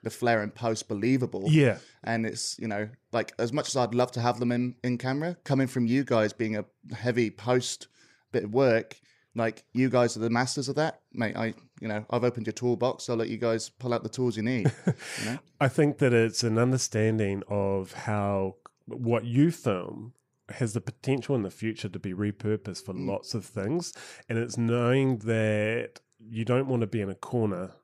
the flare and post believable. Yeah. And it's, you know, like as much as I'd love to have them in in camera, coming from you guys being a heavy post bit of work. Like you guys are the masters of that, mate. I, you know, I've opened your toolbox, so I'll let you guys pull out the tools you need. You know? I think that it's an understanding of how what you film has the potential in the future to be repurposed for mm. lots of things. And it's knowing that you don't want to be in a corner